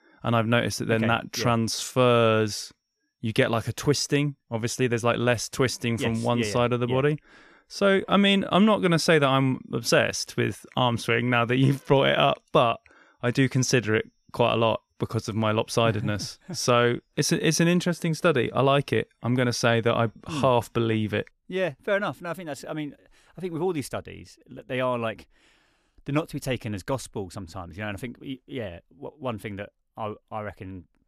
and I've noticed that then okay. that transfers. Yeah. You get like a twisting. Obviously, there's like less twisting from yes. one yeah, side yeah. of the yeah. body. So, I mean, I'm not going to say that I'm obsessed with arm swing now that you've brought it up, but I do consider it quite a lot. Because of my lopsidedness, so it's a, it's an interesting study. I like it. I'm going to say that I half believe it. Yeah, fair enough. No, I think that's. I mean, I think with all these studies, they are like they're not to be taken as gospel. Sometimes, you know, and I think, yeah, one thing that I I reckon